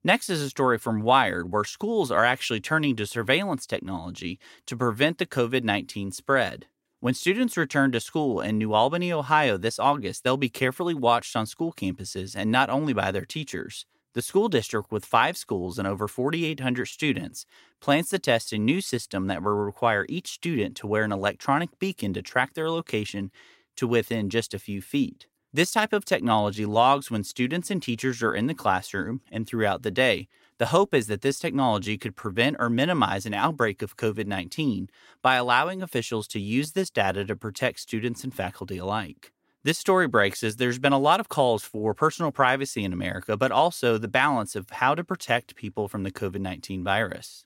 Next is a story from Wired, where schools are actually turning to surveillance technology to prevent the COVID 19 spread. When students return to school in New Albany, Ohio this August, they'll be carefully watched on school campuses and not only by their teachers. The school district, with five schools and over 4,800 students, plans to test a new system that will require each student to wear an electronic beacon to track their location to within just a few feet. This type of technology logs when students and teachers are in the classroom and throughout the day. The hope is that this technology could prevent or minimize an outbreak of COVID 19 by allowing officials to use this data to protect students and faculty alike. This story breaks as there's been a lot of calls for personal privacy in America, but also the balance of how to protect people from the COVID 19 virus.